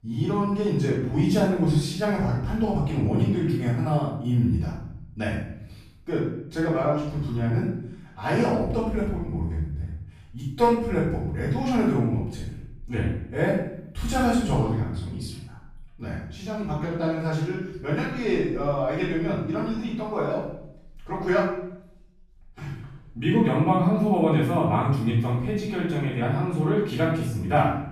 이런 게 이제, 보이지 않는 곳에서 시장의 판도가 바뀌는 원인들 중에 하나입니다. 네. 그 제가 말하고 싶은 분야는, 아예 없던 플랫폼인 모르겠는데 있던 플랫폼 레드오션에 들어오는 업체들에 네. 투자가 좀 적어질 가능성이 있습니다. 네, 시장이 바뀌었다는 사실을 몇년 뒤에 어, 알게 되면 이런 일들이 있던 거예요. 그렇고요 미국 연방항소법원에서 망중립성 폐지 결정에 대한 항소를 기각했습니다.